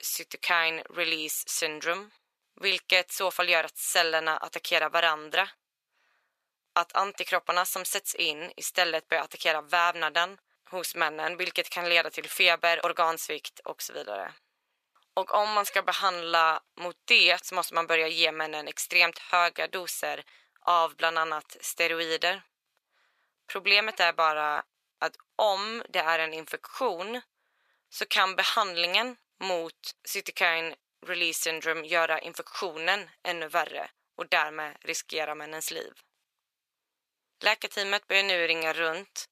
cytokine release syndrome vilket såfall gör att cellerna attackerar varandra. Att antikropparna som sätts in istället börjar attackera vävnaden hos männen vilket kan leda till feber, organsvikt och så vidare. Och Om man ska behandla mot det så måste man börja ge männen extremt höga doser av bland annat steroider. Problemet är bara att om det är en infektion så kan behandlingen mot cytokine release syndrome göra infektionen ännu värre och därmed riskera männens liv. Läkarteamet börjar nu ringa runt